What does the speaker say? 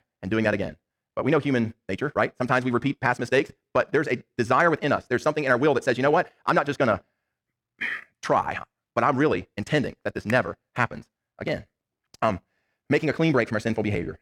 and doing that again, but we know human nature, right? Sometimes we repeat past mistakes, but there's a desire within us. There's something in our will that says, you know what? I'm not just gonna try, but I'm really intending that this never. Happens again. Um, making a clean break from our sinful behavior.